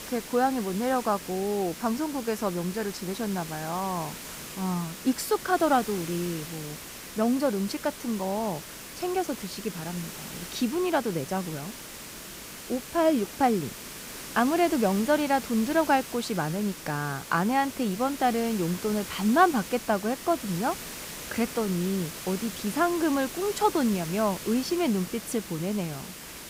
고향에 못 내려가고 방송국에서 명절을 지내셨나 봐요. 아, 익숙하더라도 우리 뭐 명절 음식 같은 거 챙겨서 드시기 바랍니다. 우리 기분이라도 내자고요. 5868님. 아무래도 명절이라 돈 들어갈 곳이 많으니까 아내한테 이번 달은 용돈을 반만 받겠다고 했거든요. 그랬더니 어디 비상금을 꿍쳐뒀냐며 의심의 눈빛을 보내네요.